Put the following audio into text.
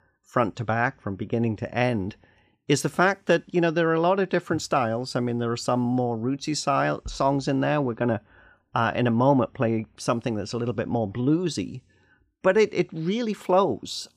front to back, from beginning to end, is the fact that you know there are a lot of different styles. I mean, there are some more rootsy style songs in there. We're gonna. Uh, in a moment, play something that's a little bit more bluesy, but it, it really flows.